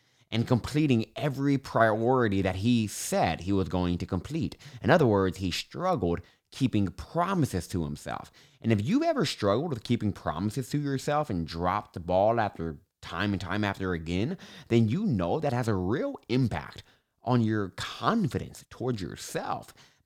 and completing every priority that he said he was going to complete. In other words, he struggled keeping promises to himself. And if you ever struggled with keeping promises to yourself and dropped the ball after time and time after again, then you know that has a real impact on your confidence towards yourself.